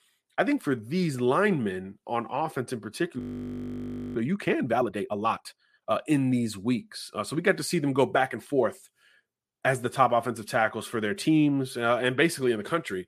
I think for these linemen on offense in particular, you can validate a lot uh, in these weeks. Uh, so we got to see them go back and forth as the top offensive tackles for their teams uh, and basically in the country